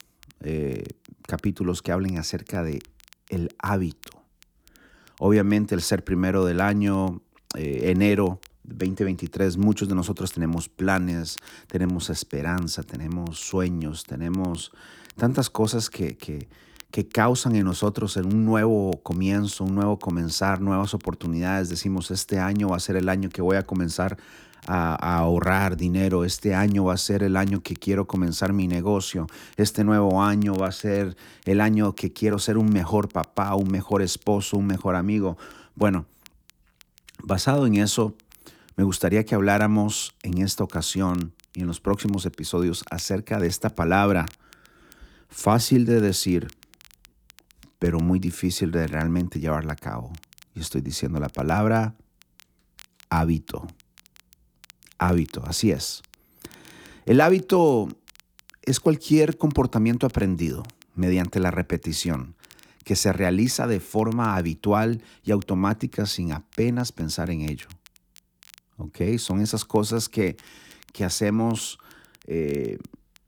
eh, capítulos que hablen acerca del de hábito. Obviamente, el ser primero del año, eh, enero 2023, muchos de nosotros tenemos planes, tenemos esperanza, tenemos sueños, tenemos tantas cosas que. que que causan en nosotros un nuevo comienzo, un nuevo comenzar, nuevas oportunidades. Decimos, este año va a ser el año que voy a comenzar a, a ahorrar dinero, este año va a ser el año que quiero comenzar mi negocio, este nuevo año va a ser el año que quiero ser un mejor papá, un mejor esposo, un mejor amigo. Bueno, basado en eso, me gustaría que habláramos en esta ocasión y en los próximos episodios acerca de esta palabra fácil de decir pero muy difícil de realmente llevarla a cabo. Y estoy diciendo la palabra hábito. Hábito, así es. El hábito es cualquier comportamiento aprendido mediante la repetición, que se realiza de forma habitual y automática sin apenas pensar en ello. ¿Okay? Son esas cosas que, que hacemos eh,